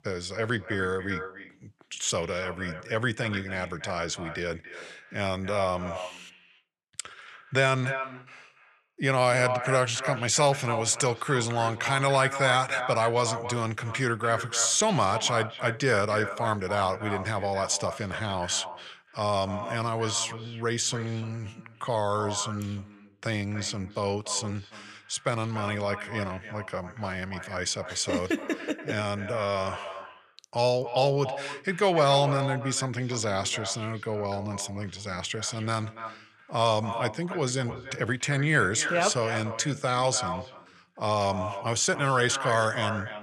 As every beer, every soda, every everything you can advertise, we did. And um, then, you know, I had the production company myself, and it was still cruising along, kind of like that. But I wasn't doing computer graphics so much. I I did. I farmed it out. We didn't have all that stuff in house. Um, and i was racing cars and things and boats and spending money like you know like a miami vice episode and uh all all would it go well and then there'd be something disastrous and it would go well and then something disastrous and then um i think it was in every 10 years yep. so in 2000 um i was sitting in a race car and